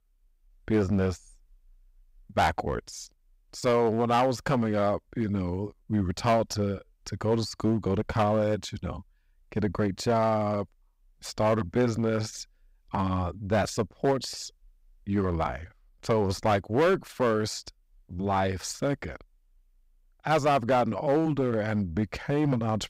business, Backwards. So when I was coming up, you know, we were taught to to go to school, go to college, you know, get a great job, start a business uh, that supports your life. So it was like work first, life second. As I've gotten older and became an